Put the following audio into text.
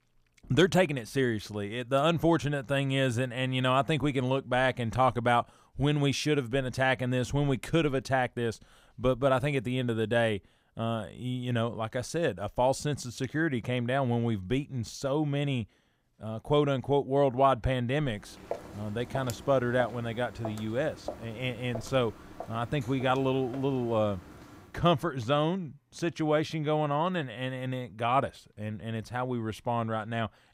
they're taking it seriously. It, the unfortunate thing is, and, and, you know, i think we can look back and talk about when we should have been attacking this, when we could have attacked this. but, but i think at the end of the day, uh, you know, like i said, a false sense of security came down when we've beaten so many, uh, quote-unquote, worldwide pandemics. Uh, they kind of sputtered out when they got to the U.S. And, and so uh, I think we got a little little uh, comfort zone situation going on, and, and, and it got us. And, and it's how we respond right now.